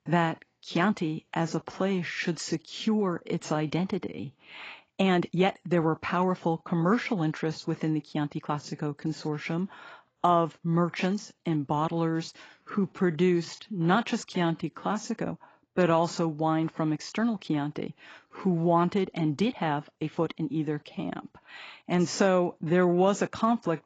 that Chianti as a place should secure its identity. And yet there were powerful commercial interests within the Chianti Classico consortium of merchants and bottlers who produced not just Chianti Classico but also wine from external Chianti who wanted and did have a foot in either camp. And so there was a conflict